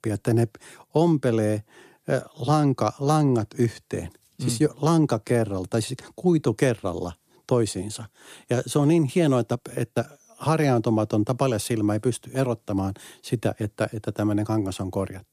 että ne ompelee lanka, langat yhteen. Siis mm. jo lanka kerralla tai siis kuitu kerralla toisiinsa. Ja se on niin hienoa, että, että harjaantumaton silmä ei pysty erottamaan sitä, että, että tämmöinen kangas on